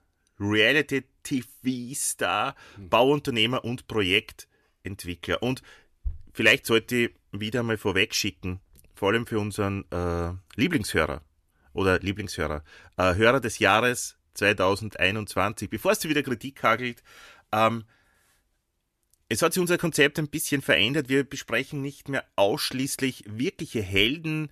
Reality-TV-Star, Bauunternehmer und Projektentwickler. Und Vielleicht sollte ich wieder mal vorweg schicken, vor allem für unseren äh, Lieblingshörer oder Lieblingshörer, äh, Hörer des Jahres 2021, bevor es zu wieder Kritik hagelt, ähm, es hat sich unser Konzept ein bisschen verändert. Wir besprechen nicht mehr ausschließlich wirkliche Helden.